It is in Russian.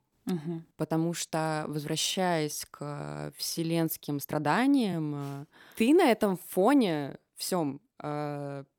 угу. потому что возвращаясь к вселенским страданиям, ты на этом фоне всем